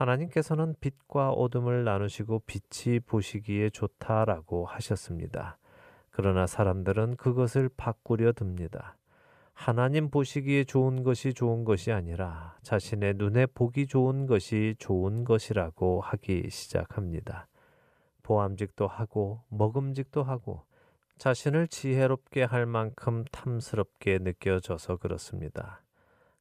빛과 어둠을 나누시고 빛이 보시기에 좋다 라고 하셨습니다. 그러나 사람들은 그것을 바꾸려듭니다. 하나님 보시기에 좋은 것이 좋은 것이 아니라 자신의 눈에 보기 좋은 것이 좋은 것이라고 하기 시작합니다. 보암직도 하고 먹음직도 하고 자신을 지혜롭게 할 만큼 탐스럽게 느껴져서 그렇습니다.